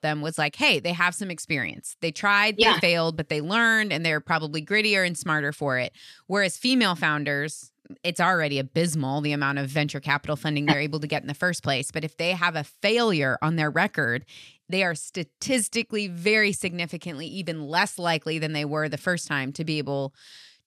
them was like, hey, they have some experience. They tried, they yeah. failed, but they learned and they're probably grittier and smarter for it. Whereas female founders, it's already abysmal the amount of venture capital funding they're able to get in the first place but if they have a failure on their record they are statistically very significantly even less likely than they were the first time to be able